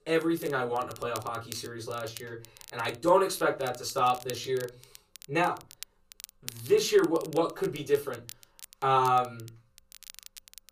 everything I want in a playoff hockey series last year, and I don't expect that to stop this year. Now, this year, what, what could be different? Um,